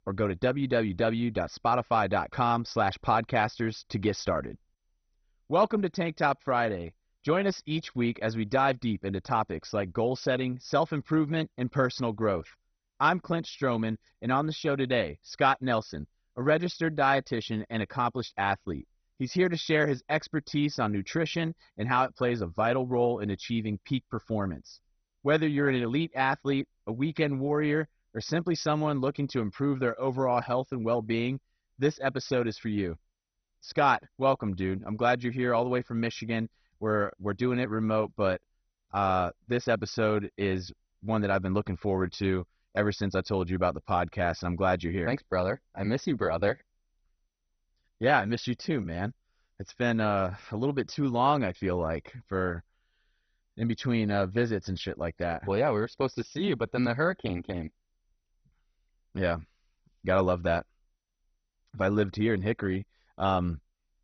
or go to www.spotify.com slash podcasters to get started. Welcome to Tank Top Friday. Join us each week as we dive deep into topics like goal setting, self-improvement, and personal growth. I'm Clint Stroman, and on the show today, Scott Nelson, a registered dietitian and accomplished athlete. He's here to share his expertise on nutrition and how it plays a vital role in achieving peak performance. Whether you're an elite athlete, a weekend warrior, or simply someone looking to improve their overall health and well-being, this episode is for you. Scott, welcome, dude. I'm glad you're here, all the way from Michigan. We're we're doing it remote, but uh, this episode is one that I've been looking forward to ever since I told you about the podcast, and I'm glad you're here. Thanks, brother. I miss you, brother. Yeah, I miss you too, man. It's been uh, a little bit too long. I feel like for. In between uh, visits and shit like that. Well yeah, we were supposed to see you, but then the hurricane came. Yeah. Gotta love that. If I lived here in Hickory, um,